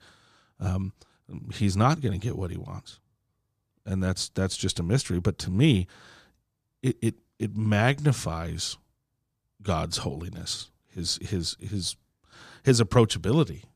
um, He's not going to get what He wants, and that's that's just a mystery. But to me, it it, it magnifies God's holiness, His His, his, his approachability,